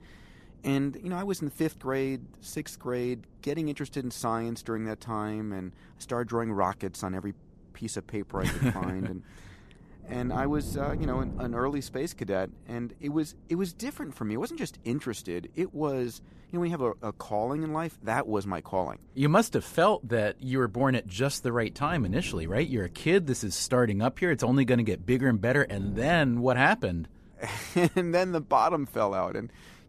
And, you know, I was in fifth grade, sixth grade, getting interested in science during that time, and I started drawing rockets on every piece of paper I could find. and, and I was, uh, you know, an, an early space cadet, and it was—it was different for me. It wasn't just interested. It was—you know—we have a, a calling in life. That was my calling. You must have felt that you were born at just the right time initially, right? You're a kid. This is starting up here. It's only going to get bigger and better. And then what happened? and then the bottom fell out, and you